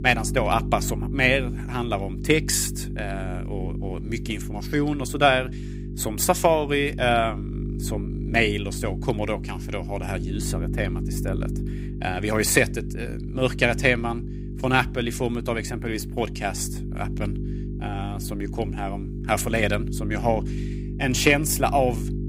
Medan appar som mer handlar om text äh, och, och mycket information och så där, som Safari, äh, som mail och så kommer då kanske då ha det här ljusare temat istället. Äh, vi har ju sett ett äh, mörkare tema från Apple i form av exempelvis Podcast-appen. Uh, som ju kom härom, här förleden, Som ju har en känsla av